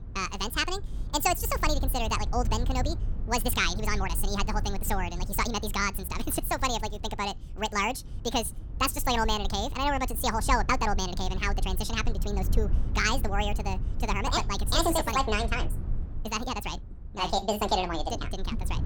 uh events happening. And so it's just so funny to consider that like old Ben Kenobi was this guy and he was on Mortis and he had the whole thing with the sword and like he saw he met these gods and stuff. It's just so funny if like you think about it writ large because that's just like an old man in a cave and I know we're about to see a whole show about that old man in a cave and how the transition happened between those two Guys, the warrior to the to the hermit, well, but and, like it's, it's just so funny. And I can say like nine times. Is that yeah? That's right. okay uh, business on Kaito didn't Did, count. Didn't count. That's right.